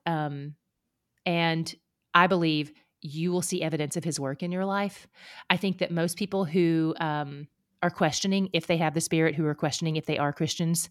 um and I believe you will see evidence of his work in your life. I think that most people who um, are questioning, if they have the spirit, who are questioning if they are Christians